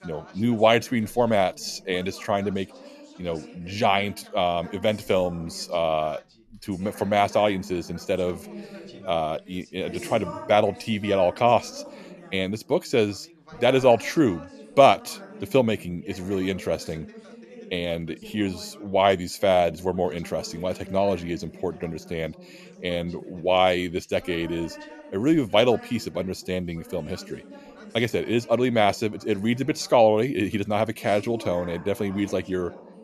you know new widescreen formats and it's trying to make you know giant um, event films uh, to for mass audiences instead of uh, you know, to try to battle TV at all costs and this book says that is all true but the filmmaking is really interesting and here's why these fads were more interesting why technology is important to understand and why this decade is, a really vital piece of understanding film history. Like I said, it is utterly massive. it, it reads a bit scholarly. It, he does not have a casual tone. It definitely reads like you're